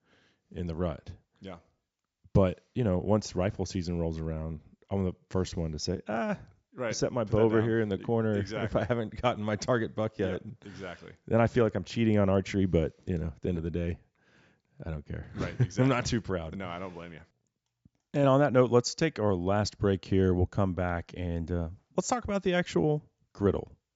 in the rut. Yeah, but you know, once rifle season rolls around, I'm the first one to say ah. Right. Set my bow over down. here in the corner. Exactly. If I haven't gotten my target buck yet, yep. exactly. Then I feel like I'm cheating on archery, but you know, at the end of the day, I don't care. Right. Exactly. I'm not too proud. No, I don't blame you. And on that note, let's take our last break here. We'll come back and uh, let's talk about the actual griddle